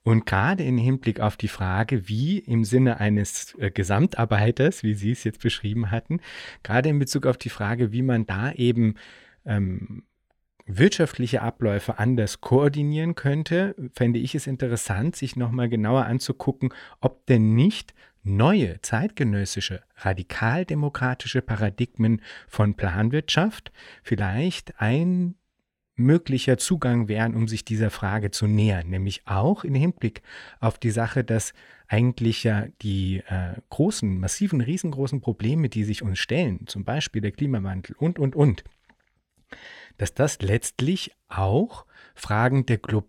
Und gerade im Hinblick auf die Frage, wie im Sinne eines äh, Gesamtarbeiters, wie Sie es jetzt beschrieben hatten, gerade in Bezug auf die Frage, wie man da eben ähm, wirtschaftliche Abläufe anders koordinieren könnte, fände ich es interessant, sich nochmal genauer anzugucken, ob denn nicht neue, zeitgenössische, radikaldemokratische Paradigmen von Planwirtschaft vielleicht ein möglicher Zugang wären, um sich dieser Frage zu nähern. Nämlich auch im Hinblick auf die Sache, dass eigentlich ja die äh, großen, massiven, riesengroßen Probleme, die sich uns stellen, zum Beispiel der Klimawandel und, und, und, dass das letztlich auch Fragen der